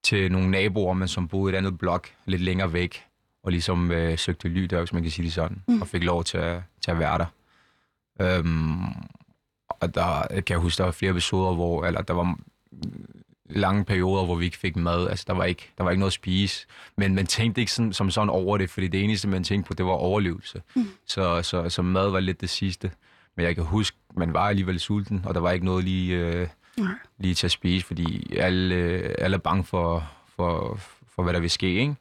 til nogle naboer, men som boede et andet blok lidt længere væk og ligesom øh, søgte lydør, hvis man kan sige det sådan, mm. og fik lov til at, til at være der. Øhm, og der kan jeg huske, der var flere episoder hvor eller, der var... Øh, Lange perioder, hvor vi ikke fik mad. Altså, der var ikke, der var ikke noget at spise. Men man tænkte ikke sådan, som sådan over det, fordi det eneste, man tænkte på, det var overlevelse. Mm. Så, så, så mad var lidt det sidste. Men jeg kan huske, man var alligevel sulten, og der var ikke noget lige, øh, lige til at spise, fordi alle, alle er bange for, for, for, for, hvad der vil ske.